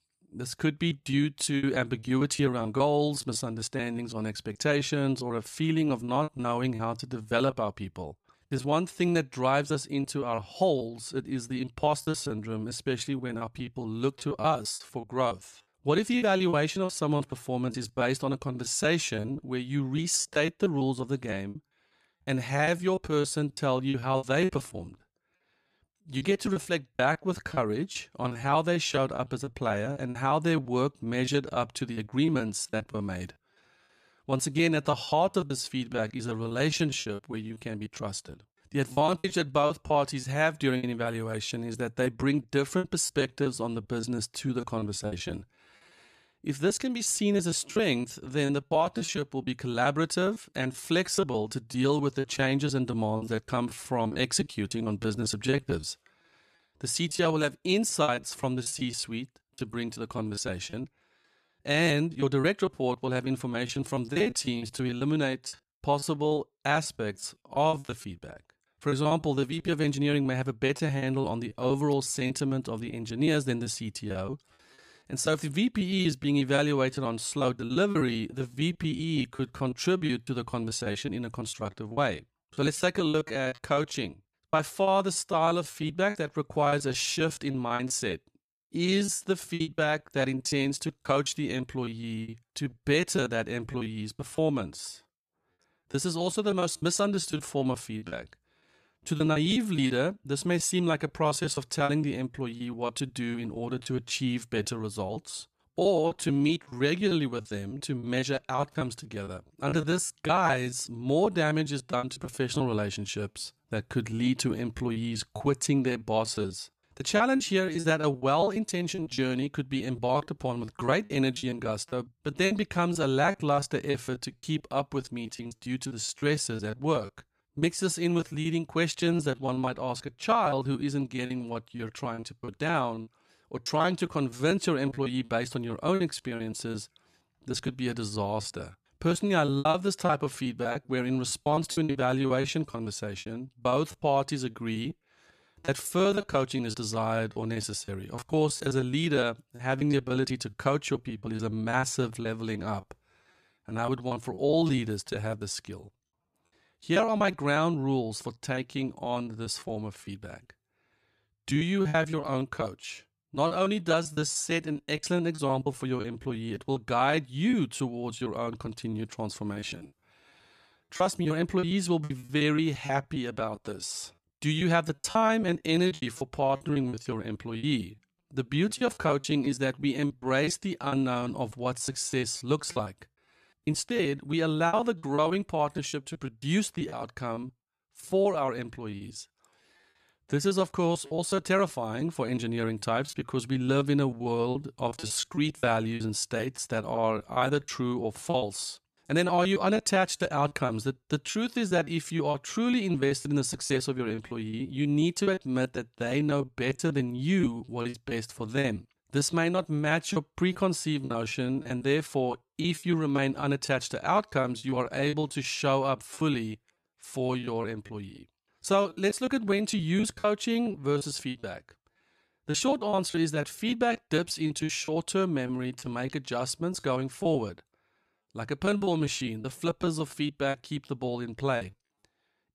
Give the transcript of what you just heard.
This could be due to ambiguity around goals, misunderstandings on expectations, or a feeling of not knowing how to develop our people. There's one thing that drives us into our holes it is the imposter syndrome, especially when our people look to us for growth. What if the evaluation of someone's performance is based on a conversation where you restate the rules of the game and have your person tell you how they performed? You get to reflect back with courage on how they showed up as a player and how their work measured up to the agreements that were made. Once again, at the heart of this feedback is a relationship where you can be trusted. The advantage that both parties have during an evaluation is that they bring different perspectives on the business to the conversation. If this can be seen as a strength, then the partnership will be collaborative and flexible to deal with the changes and demands that come from executing on business objectives. The CTO will have insights from the C suite to bring to the conversation, and your direct report will have information from their teams to eliminate possible aspects of the feedback. For example, the VP of Engineering may have a better handle on the overall sentiment of the engineers than the CTO. And so, if the VPE is being evaluated on slow delivery, the VPE could contribute to the conversation in a constructive way. So, let's take a look at coaching. By far, the style of feedback that requires a shift in mindset is the feedback that intends to coach the employee to better that employee's performance. This is also the most misunderstood form of feedback. To the naive leader, this may seem like a process of telling the employee what to do in order to achieve better results or to meet regularly with them to measure outcomes together. Under this guise, more damage is done to professional relationships that could lead to employees quitting their bosses. The challenge here is that a well intentioned journey could be embarked upon with great energy and gusto, but then becomes a lackluster effort to keep up with meetings due to the stresses at work. Mix this in with leading questions that one might ask a child who isn't getting what you're trying to put down, or trying to convince your employee based on your own experiences, this could be a disaster. Personally, I love this type of feedback where, in response to an evaluation conversation, both parties agree that further coaching is desired or necessary. Of course, as a leader, having the ability to coach your people is a massive leveling up, and I would want for all leaders to have this skill. Here are my ground rules for taking on this form of feedback. Do you have your own coach? Not only does this set an excellent example for your employee, it will guide you towards your own continued transformation. Trust me, your employees will be very happy about this. Do you have the time and energy for partnering with your employee? The beauty of coaching is that we embrace the unknown of what success looks like. Instead, we allow the growing partnership to produce the outcome for our employees. This is, of course, also terrifying for engineering types because we live in a world of discrete values and states that are either true or false. And then, are you unattached to outcomes? The, the truth is that if you are truly invested in the success of your employee, you need to admit that they know better than you what is best for them. This may not match your preconceived notion, and therefore, if you remain unattached to outcomes, you are able to show up fully for your employee. So, let's look at when to use coaching versus feedback. The short answer is that feedback dips into short term memory to make adjustments going forward. Like a pinball machine, the flippers of feedback keep the ball in play.